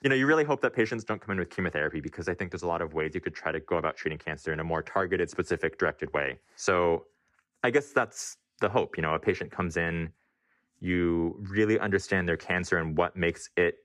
you know you really hope that patients don't come in with chemotherapy because i think there's a lot of ways you could try to go about treating cancer in a more targeted specific directed way so i guess that's the hope you know a patient comes in you really understand their cancer and what makes it